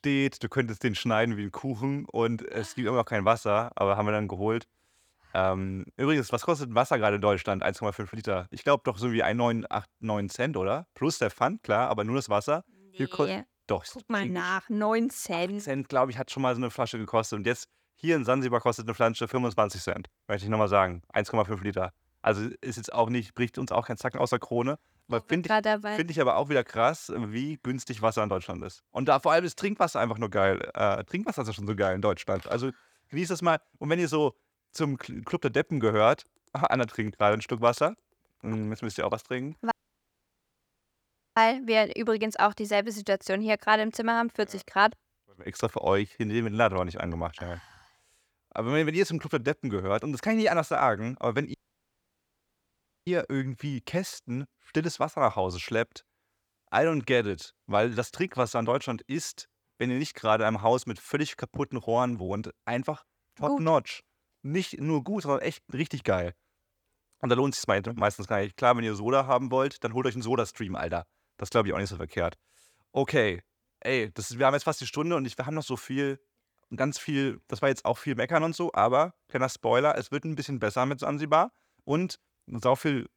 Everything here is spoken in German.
du könntest den schneiden wie einen Kuchen und es gibt immer noch kein Wasser, aber haben wir dann geholt. Ähm, übrigens, was kostet Wasser gerade in Deutschland? 1,5 Liter. Ich glaube doch so wie 1,989 Cent, oder? Plus der Pfand, klar, aber nur das Wasser. Hier? Nee. Ko- doch. Guck mal nach, 9 Cent. 9 Cent, glaube ich, hat schon mal so eine Flasche gekostet. Und jetzt hier in Sansibar kostet eine Flasche 25 Cent, möchte ich nochmal sagen. 1,5 Liter. Also ist jetzt auch nicht, bricht uns auch kein Zacken aus der Krone. Finde ich, find ich aber auch wieder krass, wie günstig Wasser in Deutschland ist. Und da vor allem ist Trinkwasser einfach nur geil. Äh, Trinkwasser ist ja schon so geil in Deutschland. Also genießt das mal. Und wenn ihr so zum Club der Deppen gehört, einer trinkt gerade ein Stück Wasser. Jetzt müsst ihr auch was trinken. Weil wir übrigens auch dieselbe Situation hier gerade im Zimmer haben: 40 ja. Grad. Extra für euch, in dem nicht angemacht. Ja. Aber wenn, wenn ihr zum Club der Deppen gehört, und das kann ich nicht anders sagen, aber wenn ihr irgendwie Kästen stilles Wasser nach Hause schleppt, I don't get it. Weil das Trick, was da in Deutschland ist, wenn ihr nicht gerade in einem Haus mit völlig kaputten Rohren wohnt, einfach top notch. Nicht nur gut, sondern echt richtig geil. Und da lohnt es sich meistens gar nicht. Klar, wenn ihr Soda haben wollt, dann holt euch einen Soda-Stream, Alter. Das glaube ich auch nicht so verkehrt. Okay, ey, das ist, wir haben jetzt fast die Stunde und ich, wir haben noch so viel, ganz viel, das war jetzt auch viel Meckern und so, aber, keiner Spoiler, es wird ein bisschen besser mit Ansibar. Und so viel